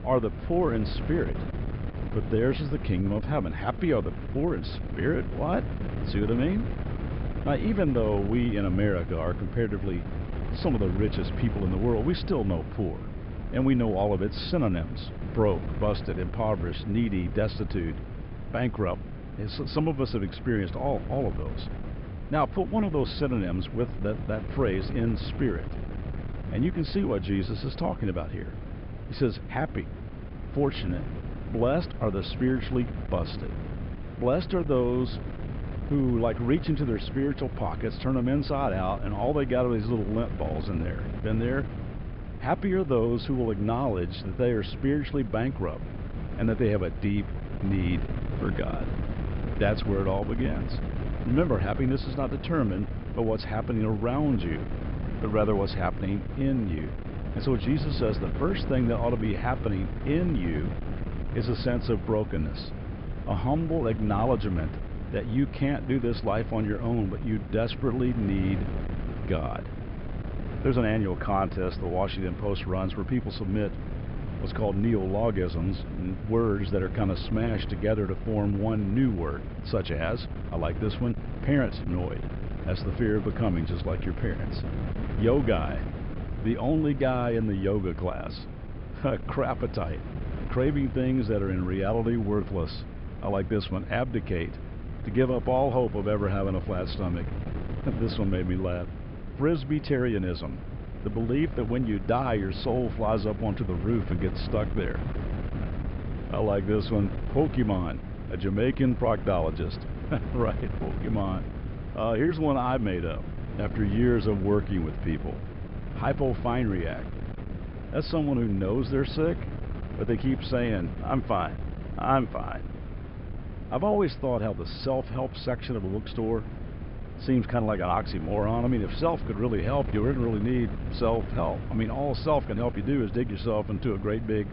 are the poor in spirit, for theirs is the kingdom of heaven. Happy are the poor in spirit? What? See what I mean? Now, even though we in America are comparatively some of the richest people in the world, we still know poor. And we know all of its synonyms: broke, busted, impoverished, needy, destitute, bankrupt. Some of us have experienced all, all of those. Now, put one of those synonyms with that, that phrase in spirit. And you can see what Jesus is talking about here. He says, Happy, fortunate, blessed are the spiritually busted, blessed are those who like reach into their spiritual pockets turn them inside out and all they got are these little lint balls in there been there Happier are those who will acknowledge that they are spiritually bankrupt and that they have a deep need for god. that's where it all begins remember happiness is not determined by what's happening around you but rather what's happening in you and so jesus says the first thing that ought to be happening in you is a sense of brokenness a humble acknowledgement. That you can't do this life on your own, but you desperately need God. There's an annual contest the Washington Post runs, where people submit what's called neologisms—words that are kind of smashed together to form one new word. Such as, I like this one: "Parents Noid." That's the fear of becoming just like your parents. "Yogi," the only guy in the yoga class. Crappatite, craving things that are in reality worthless. I like this one: "Abdicate." To give up all hope of ever having a flat stomach. This one made me laugh. Frisbeetarianism. The belief that when you die, your soul flies up onto the roof and gets stuck there. I like this one. Pokemon. A Jamaican proctologist. right, Pokemon. Uh, here's one I made up after years of working with people. react. That's someone who knows they're sick, but they keep saying, I'm fine. I'm fine i've always thought how the self-help section of a bookstore seems kind of like an oxymoron i mean if self could really help you wouldn't really need self-help i mean all self can help you do is dig yourself into a great big